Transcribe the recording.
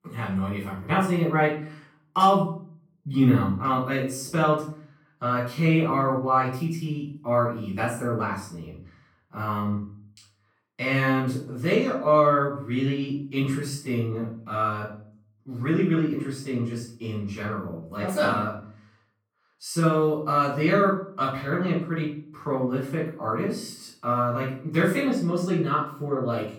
have no idea if I'm pronouncing it right. I'll, you know, I'll, it's spelled uh, K R Y T T R E. That's their last name. Um, and they are really interesting. Uh, really, really interesting. Just in general, like. Uh, so, uh, they are apparently a pretty prolific artist. Uh, Like, they're famous mostly not for like